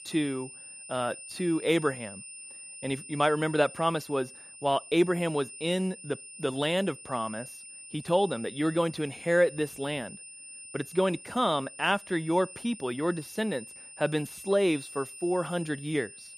to uh, to Abraham, and if you might remember that promise was while Abraham was in the the land of promise, he told them that you are going to inherit this land, but it's going to come after your people, your descendants have been slaves for four hundred years.